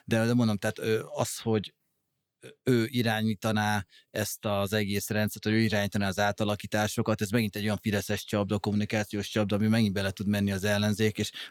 de mondom, tehát az, hogy ő irányítaná ezt az egész rendszert, hogy ő irányítaná az átalakításokat, ez megint egy olyan fideszes csapda, kommunikációs csapda, ami megint bele tud menni az ellenzék, és